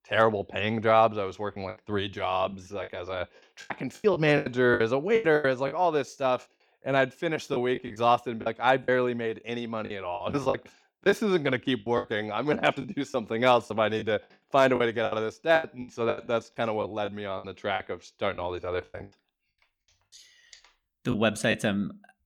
terrible paying jobs. I was working like three jobs like as a track and field manager, as a waiter, as like all this stuff. And I'd finish the week exhausted and be like, I barely made any money at all. It was like, this isn't going to keep working. I'm going to have to do something else if I need to find a way to get out of this debt. And so that, that's kind of what led me on the track of starting all these other things. The websites, um,